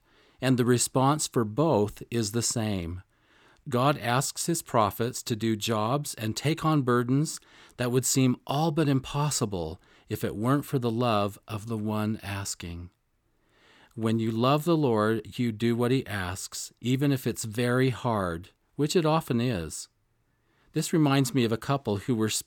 And the response for both is the same. God asks His prophets to do jobs and take on burdens that would seem all but impossible if it weren't for the love of the one asking. When you love the Lord, you do what He asks, even if it's very hard, which it often is. This reminds me of a couple who were